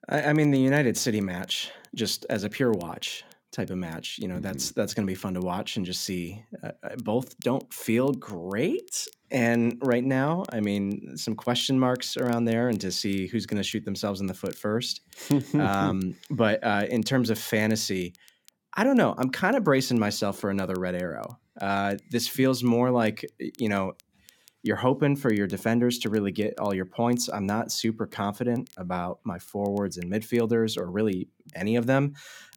I, I mean, the United City match, just as a pure watch type of match. You know, mm-hmm. that's that's going to be fun to watch and just see. Uh, both don't feel great, and right now, I mean, some question marks around there, and to see who's going to shoot themselves in the foot first. um, but uh, in terms of fantasy i don't know i'm kind of bracing myself for another red arrow uh, this feels more like you know you're hoping for your defenders to really get all your points i'm not super confident about my forwards and midfielders or really any of them